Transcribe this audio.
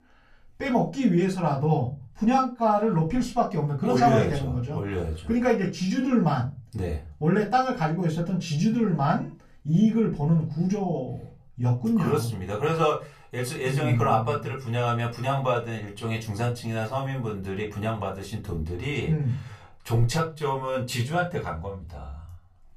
빼먹기 위해서라도 분양가를 높일 수밖에 없는 그런 상황이 되는 저, 거죠. 올려야죠. 그러니까 이제 지주들만 네. 원래 땅을 가지고 있었던 지주들만 이익을 보는 구조 였군요 그렇습니다. 그래서 예전에 음. 그런 아파트를 분양하면 분양받은 일종의 중산층이나 서민분들이 분양받으신 돈들이 음. 종착점은 지주한테 간 겁니다.